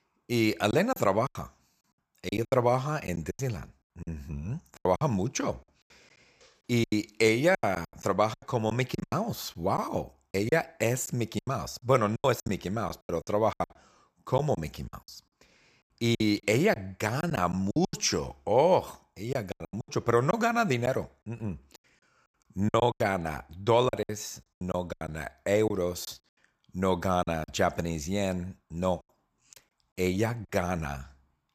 Y Elena trabaja. Ella trabaja en Disneyland. Uh-huh. Trabaja mucho. Y ella trabaja como Mickey Mouse. ¡Wow! Ella es Mickey Mouse. Bueno, no es Mickey Mouse, pero trabaja como Mickey Mouse. Y ella gana mucho. ¡Oh! Ella gana mucho, pero no gana dinero. Mm-mm. No gana dólares. No gana euros. No gana Japanese yen. No. Ella gana.